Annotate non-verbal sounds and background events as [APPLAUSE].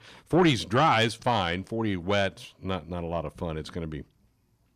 forties [LAUGHS] dry is fine. Forty wet, not not a lot of fun. It's going to be